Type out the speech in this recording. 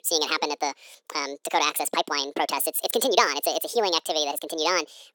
seeing it happen at the um, Dakota Access Pipeline protests it's it's continued on it's a it's a healing activity that has continued on